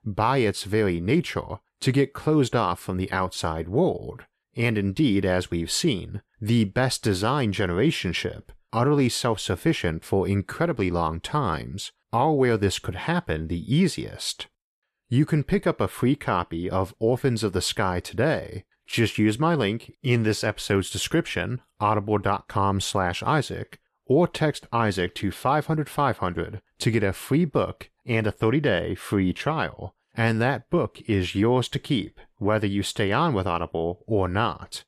by its very nature, to get closed off from the outside world. And indeed, as we've seen, the best designed generation ship, utterly self-sufficient for incredibly long times, are where this could happen the easiest. You can pick up a free copy of Orphans of the Sky Today, just use my link in this episode's description, audible.com slash Isaac, or text Isaac to 500 to get a free book and a 30 day free trial. And that book is yours to keep, whether you stay on with Audible or not.